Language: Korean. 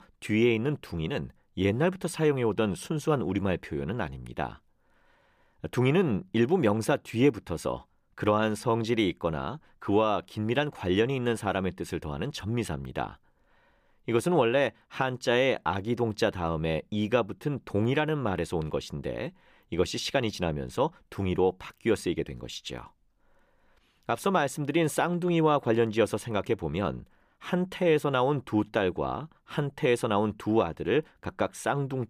뒤에 있는 둥이는 옛날부터 사용해 오던 순수한 우리말 표현은 아닙니다. 둥이는 일부 명사 뒤에 붙어서 그러한 성질이 있거나 그와 긴밀한 관련이 있는 사람의 뜻을 더하는 전미사입니다. 이것은 원래 한자의 아기동자 다음에 이가 붙은 동이라는 말에서 온 것인데 이것이 시간이 지나면서 둥이로 바뀌어 쓰이게 된 것이죠. 앞서 말씀드린 쌍둥이와 관련지어서 생각해 보면 한태에서 나온 두 딸과 한태에서 나온 두 아들을 각각